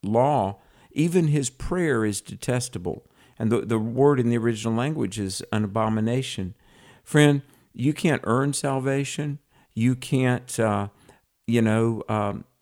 law even his prayer is detestable and the, the word in the original language is an abomination friend you can't earn salvation you can't uh, you know um,